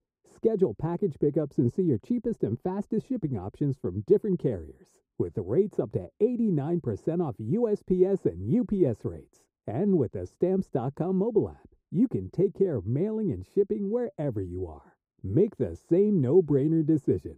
Schedule package pickups and see your cheapest and fastest shipping options from different carriers, with rates up to 89% off USPS and UPS rates. And with the Stamps.com mobile app, you can take care of mailing and shipping wherever you are. Make the same no brainer